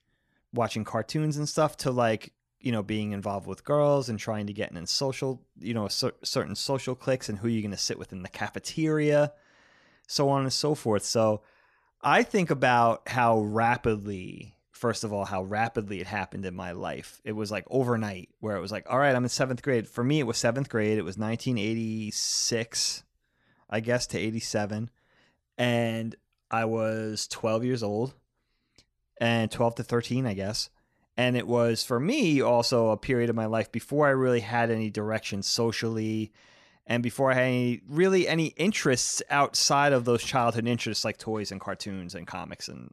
watching cartoons and stuff, to like, you know, being involved with girls and trying to get in social, you know, certain social cliques and who you're going to sit with in the cafeteria, so on and so forth. So I think about how rapidly first of all how rapidly it happened in my life it was like overnight where it was like all right i'm in 7th grade for me it was 7th grade it was 1986 i guess to 87 and i was 12 years old and 12 to 13 i guess and it was for me also a period of my life before i really had any direction socially and before i had any really any interests outside of those childhood interests like toys and cartoons and comics and